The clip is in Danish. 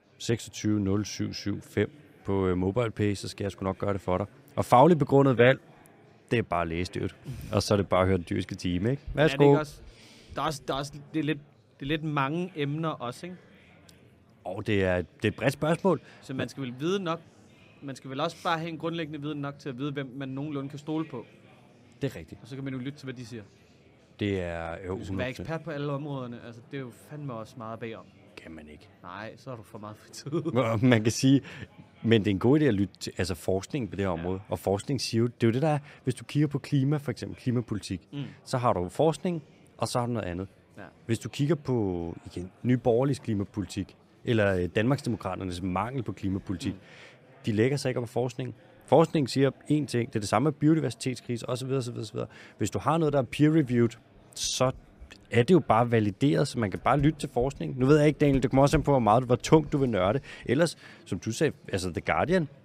26.0775 på ø, mobile page, så skal jeg sgu nok gøre det for dig. Og fagligt begrundet valg, det er bare at læse det, Og så er det bare at høre den dyrske team, ikke? det er også, det, er lidt, mange emner også, ikke? Og det er, det er et bredt spørgsmål. Så men, man skal vel vide nok, man skal vel også bare have en grundlæggende viden nok til at vide, hvem man nogenlunde kan stole på. Det er rigtigt. Og så kan man jo lytte til, hvad de siger. Det er jo... At være ekspert på alle de områderne, altså, det er jo fandme også meget bagom. Kan man ikke. Nej, så er du for meget for tid. Man kan sige, men det er en god idé at lytte til altså forskning på det her ja. område. Og forskning siger det er jo, det det der, er, hvis du kigger på klima, for eksempel klimapolitik, mm. så har du forskning, og så har du noget andet. Ja. Hvis du kigger på, igen, klimapolitik, eller Danmarksdemokraternes mangel på klimapolitik, mm. de lægger sig ikke om forskning. Forskning siger en ting, det er det samme med biodiversitetskris osv. så Hvis du har noget, der er peer-reviewed, så er det jo bare valideret, så man kan bare lytte til forskning. Nu ved jeg ikke, Daniel, det kommer også på, hvor meget hvor tungt du vil nørde. Ellers, som du sagde, altså The Guardian,